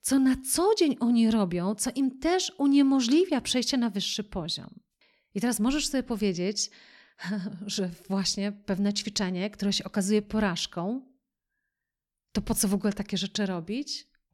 co na co dzień oni robią, co im też uniemożliwia przejście na wyższy poziom. I teraz możesz sobie powiedzieć, że właśnie pewne ćwiczenie, które się okazuje porażką, to po co w ogóle takie rzeczy robić?